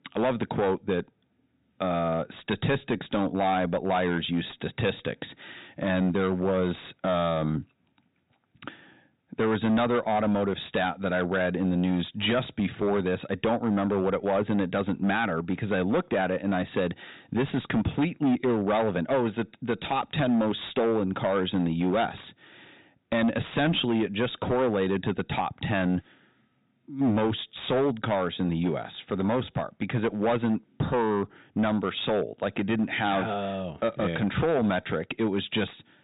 um, I love the quote that uh, statistics don't lie, but liars use statistics. And there was um, there was another automotive stat that I read in the news just before this. I don't remember what it was and it doesn't matter because I looked at it and I said, This is completely irrelevant. Oh, is it the top 10 most stolen cars in the US? And essentially, it just correlated to the top 10 most sold cars in the US for the most part because it wasn't per number sold. Like it didn't have oh, a, a yeah. control metric. It was just.